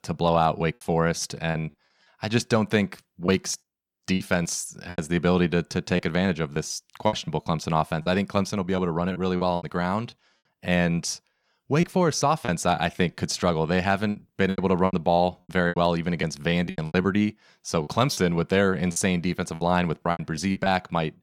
to blow out Wake Forest. And I just don't think Wake's defense has the ability to to take advantage of this questionable Clemson offense. I think Clemson will be able to run it really well on the ground and. Wake Forest's offense, I think, could struggle. They haven't been able to run the ball very well, even against Vandy and Liberty. So Clemson, with their insane defensive line, with Brian Brzee back, might